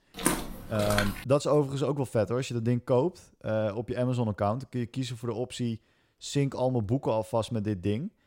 Um, ja. Dat is overigens ook wel vet hoor. Als je dat ding koopt uh, op je Amazon-account, dan kun je kiezen voor de optie: Sync al mijn boeken alvast met dit ding.